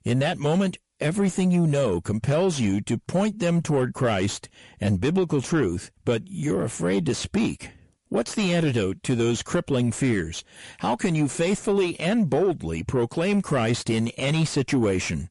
In that moment, Everything you know compels you to point them toward Christ and biblical truth, but you're afraid to speak. What's the antidote to those crippling fears? How can you faithfully and boldly proclaim Christ in any situation?